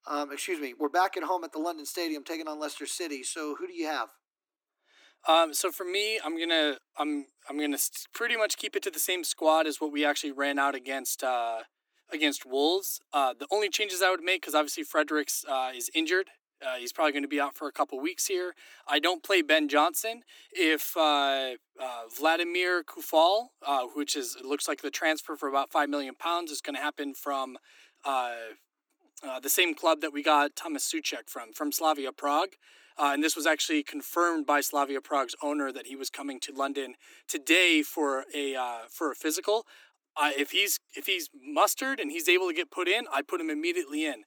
Um, excuse me. We're back at home at the London Stadium taking on Leicester City. So, who do you have? Um, so, for me, I'm going gonna, I'm, I'm gonna to pretty much keep it to the same squad as what we actually ran out against, uh, against Wolves. Uh, the only changes I would make, because obviously Fredericks uh, is injured. Uh, he's probably going to be out for a couple weeks here. I don't play Ben Johnson. If uh, uh, Vladimir Kufal, uh, which is it looks like the transfer for about five million pounds, is going to happen from uh, uh, the same club that we got Thomas Suchek from from Slavia Prague, uh, and this was actually confirmed by Slavia Prague's owner that he was coming to London today for a uh, for a physical. Uh, if he's if he's mustered and he's able to get put in i put him immediately in